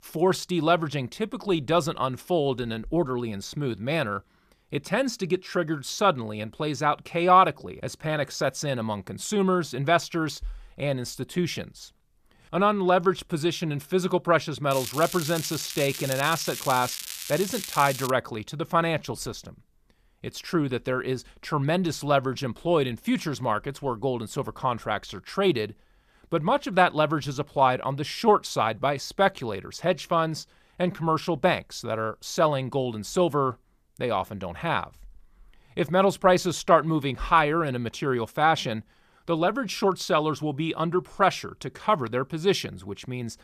forced deleveraging typically doesn't unfold in an orderly and smooth manner. It tends to get triggered suddenly and plays out chaotically as panic sets in among consumers, investors, and institutions. An unleveraged position in physical precious metals represents a stake in an asset class that isn't tied directly to the financial system. It's true that there is tremendous leverage employed in futures markets where gold and silver contracts are traded, but much of that leverage is applied on the short side by speculators, hedge funds, and commercial banks that are selling gold and silver. They often don't have. If metals prices start moving higher in a material fashion, the leveraged short sellers will be under pressure to cover their positions, which means